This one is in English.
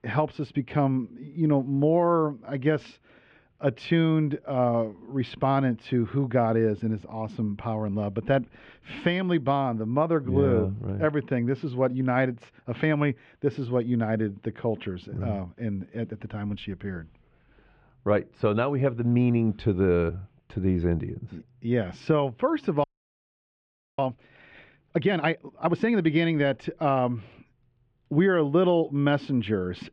helps us become, you know, more, I guess, attuned, uh, respondent to who God is and his awesome power and love. But that family bond, the mother glue, yeah, right. everything, this is what united a family. This is what united the cultures right. uh, in at, at the time when she appeared. Right. So now we have the meaning to the. To these Indians, yes, yeah, so first of all, again, i I was saying in the beginning that um, we are little messengers,